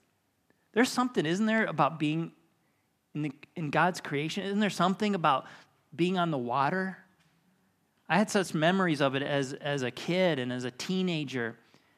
There's something, isn't there, about being in, the, in God's creation? Isn't there something about being on the water? I had such memories of it as, as a kid and as a teenager.